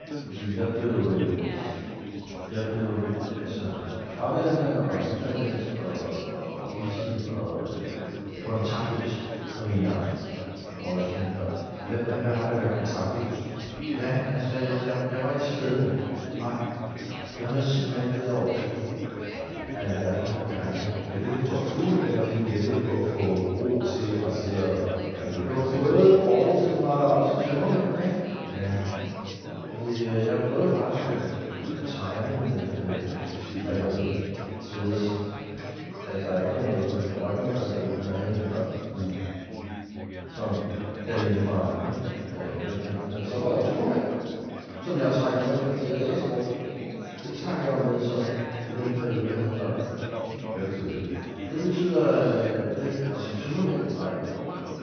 Fordi jeg blev øh, jeg blev øh, altså fraværende og indadvendt og hissig og, og, hisse og øh, kontaktløs for mine nærmeste. Og også for mine børn. Hvad, hvad, hvad var det at være kontaktløs? Ja, altså, jeg, jeg, jeg var ikke til stede med dem. Nej. Jeg havde simpelthen ikke det der overskud af hjertelighed og kærlighed. Var det, fordi du var fuld, eller fordi du ventede på at få ro til at sidde og drikke lidt? Det var og både, og det var også tømmermænd, ikke? Ja. Fordi øh, jeg prøvede faktisk at, at, at, at time, øh, hvad skal vi sige, drikkeriet, således, at der ikke var noget, der var ikke noget drikkeri, når jeg havde mine børn. Altså, mm. som alene fra med dem, ikke? Øh, men, men, men så var der jo tømmermænd, som jeg trak med for flere dages druk. Det trak jeg jo med, så i den periode, jeg havde børnene. Ikke? Hvad betyder det? Det betyder... Det, altså, tømmermændene var jo...